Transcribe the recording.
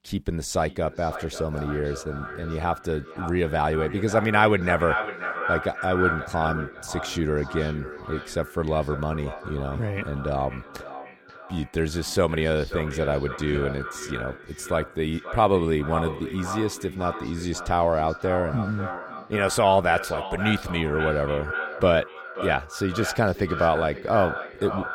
keeping the psych up after so many years and and you have to reevaluate because I mean, I would never like I wouldn't climb Six Shooter again except for love or money, you know. Right. And um there's just so many other things that I would do yeah. and it's, you know, it's like the probably one of the easiest, if not the easiest tower out there and mm-hmm. you know, so all that's like beneath me or whatever, but yeah. So you just kind of think about like, oh, it,